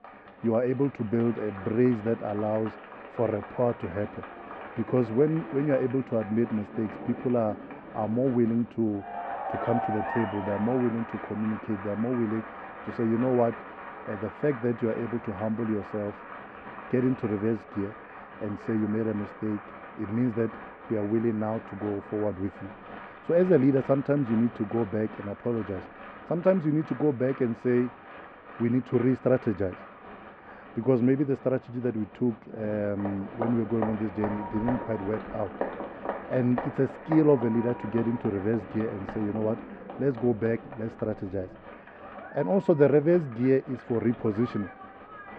You are able to build a bridge that allows for rapport to happen. Because when, when you are able to admit mistakes, people are, are more willing to, to come to the table. They are more willing to communicate. They are more willing to say, You know what? And the fact that you are able to humble yourself, get into reverse gear. And say you made a mistake, it means that we are willing now to go forward with you. So, as a leader, sometimes you need to go back and apologize. Sometimes you need to go back and say, we need to re strategize. Because maybe the strategy that we took um, when we were going on this journey didn't quite work out. And it's a skill of a leader to get into reverse gear and say, you know what, let's go back, let's strategize. And also, the reverse gear is for repositioning.